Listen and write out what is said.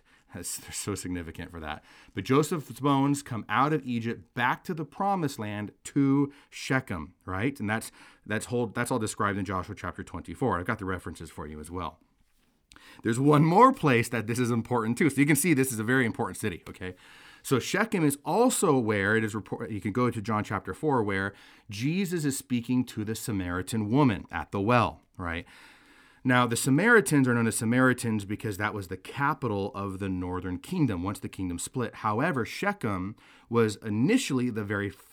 They're so significant for that. But Joseph's bones come out of Egypt back to the Promised Land to Shechem, right? And that's that's, whole, that's all described in Joshua chapter twenty-four. I've got the references for you as well. There's one more place that this is important too. So you can see this is a very important city, okay? So Shechem is also where it is report you can go to John chapter 4 where Jesus is speaking to the Samaritan woman at the well, right? Now the Samaritans are known as Samaritans because that was the capital of the northern kingdom once the kingdom split. However, Shechem was initially the very